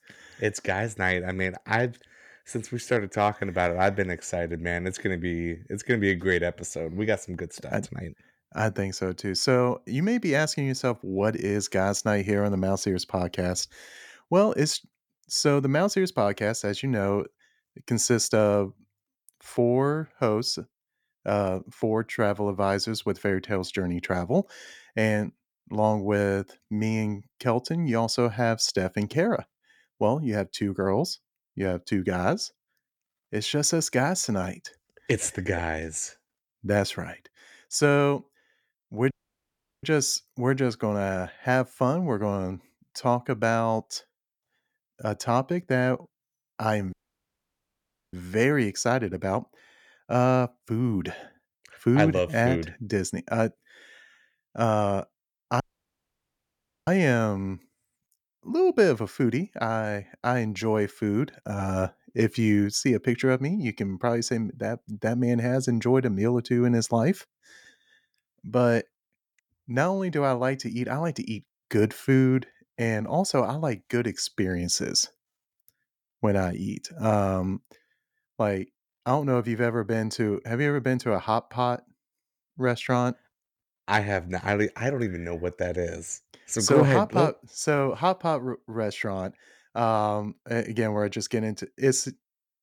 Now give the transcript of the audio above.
It's Guy's Night. I mean, I've since we started talking about it, I've been excited, man. It's gonna be it's gonna be a great episode. We got some good stuff tonight. I, I think so too. So, you may be asking yourself, what is guys Night here on the Mouse Ears podcast? Well, it's so the Mouse Ears podcast, as you know, consists of four hosts, uh, four travel advisors with Fairy Tales Journey Travel. And along with me and Kelton, you also have Steph and Kara. Well, you have two girls, you have two guys. It's just us guys tonight. It's the guys. That's right. So, we're just we're just gonna have fun we're gonna talk about a topic that I am very excited about uh food food and Disney uh uh I am a little bit of a foodie I I enjoy food uh if you see a picture of me you can probably say that that man has enjoyed a meal or two in his life but not only do I like to eat I like to eat good food and also i like good experiences when i eat um like i don't know if you've ever been to have you ever been to a hot pot restaurant i have i i don't even know what that is so, so go hot ahead. pot so hot pot r- restaurant um again where i just get into it's